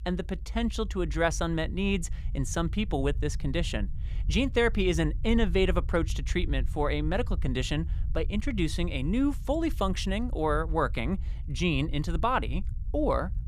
and the potential to address unmet needs in some people with this condition. Gene therapy is an innovative approach to treatment for a medical condition by introducing a new, fully functioning or working gene into the body, or